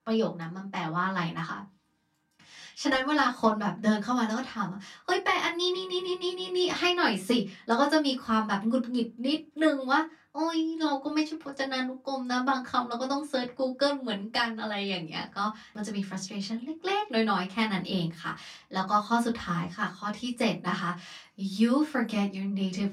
ประโยคนั้นมันแปลว่าอะไรนะคะฉะนั้นเวลาคนแบบเดินเข้ามาแล้วก็ทำอ่เฮ้ยแปะอันนี้นี่นี่นี่ให้หน่อยสิแล้วก็จะมีความแบบหงุดหงิดนิดนึงว่าโอ้ยเราก็ไม่ใช่พจนานุกรมนะบางคำเราก็ต้องเซิร์ช Google เหมือนกันอะไรอย่างเงี้ยก็มันจะมี frustration เล็กๆน้อยๆแค่นั้นเองค่ะแล้วก็ข้อสุดท้ายค่ะข้อที่7นะคะ you forget your